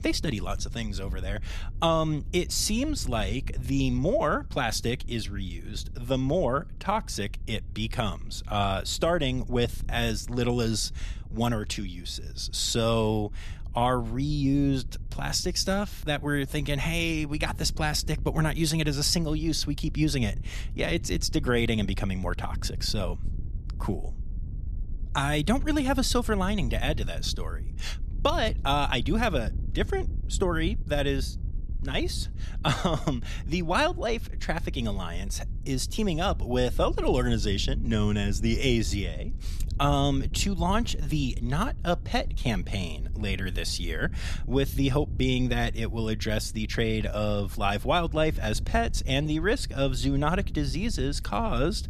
they study lots of things over there. Um, it seems like the more plastic is reused, the more toxic it becomes, uh, starting with as little as one or two uses, so our reused plastic stuff that we're thinking, hey, we got this plastic, but we're not using it as a single use. We keep using it. Yeah, it's it's degrading and becoming more toxic. So cool. I don't really have a silver lining to add to that story, but uh, I do have a different story that is nice. Um, the Wildlife Trafficking Alliance is teaming up with a little organization known as the AZA. Um, to launch the not a pet campaign later this year, with the hope being that it will address the trade of live wildlife as pets and the risk of zoonotic diseases caused